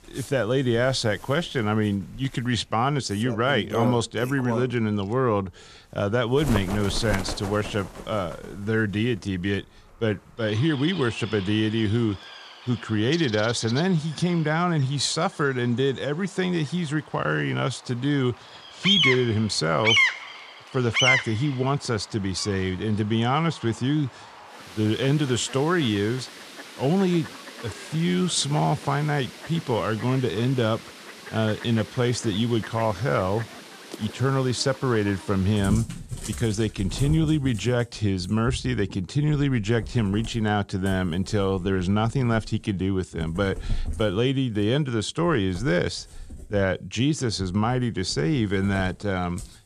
if that lady asked that question, I mean, you could respond and say, "You're right. Almost every religion in the world uh, that would make no sense to worship uh, their deity, but but but here we worship a deity who who created us, and then he came down and he suffered and did everything that he's requiring us to do. He did it himself for the fact that he wants us to be saved. And to be honest with you, the end of the story is only." A few small finite people are going to end up uh, in a place that you would call hell, eternally separated from Him, because they continually reject His mercy. They continually reject Him reaching out to them until there is nothing left He can do with them. But, but, lady, the end of the story is this: that Jesus is mighty to save, and that um,